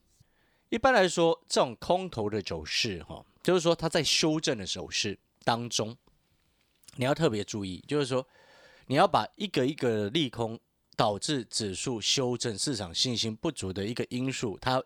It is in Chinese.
。一般来说，这种空头的走势，哈，就是说它在修正的走势当中，你要特别注意，就是说你要把一个一个利空。导致指数修正、市场信心不足的一个因素，它要